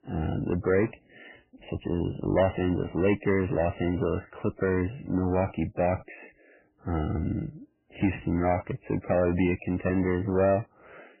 the break. Such as Los Angeles Lakers, Los Angeles Clippers, Milwaukee Bucks, um, Houston Rockets would probably be a contender as well,